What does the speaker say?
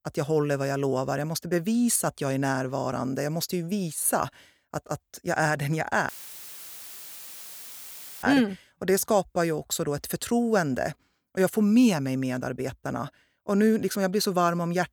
att jag håller vad jag lovar, jag måste bevisa att jag är närvarande, jag måste ju visa att, att jag är den jag är. Mm. Och det skapar ju också då ett förtroende. Och jag får med mig medarbetarna. Och nu liksom, jag blir jag så varm om